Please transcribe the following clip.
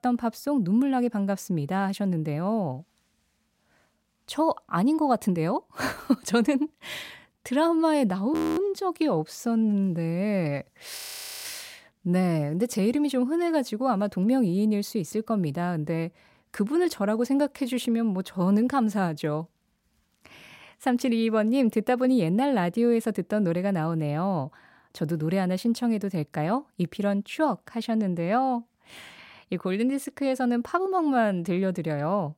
팝송 눈물나게 반갑습니다 하셨는데요. 저 아닌 것 같은데요? 저는 드라마에 나온 적이 없었는데. 네. 근데 제 이름이 좀 흔해가지고 아마 동명이인일 수 있을 겁니다. 근데 그분을 저라고 생각해 주시면 뭐 저는 감사하죠. 3722번님 듣다보니 옛날 라디오에서 듣던 노래가 나오네요. 저도 노래 하나 신청해도 될까요? 이필원 추억 하셨는데요. 이 골든디스크에서는 팝음악만 들려드려요.